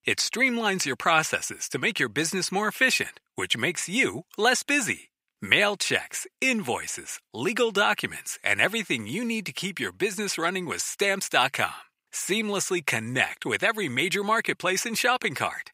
It streamlines your processes to make your business more efficient, which makes you less busy. Mail checks, invoices, legal documents, and everything you need to keep your business running with Stamps.com seamlessly connect with every major marketplace and shopping cart.